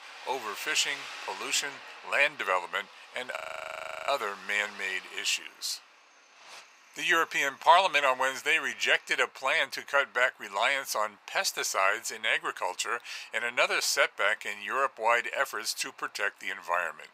overfishing, pollution, land development, and other man made issues. The European Parliament on Wednesday rejected a plan to cut back reliance on pesticides in agriculture and another setback in Europe wide efforts to protect the